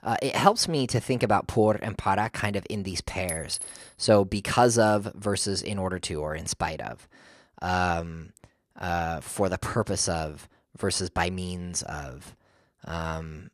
it helps me to think about por and para kind of in these pairs. So because of versus in order to or in spite of, um, uh, for the purpose of versus by means of, um,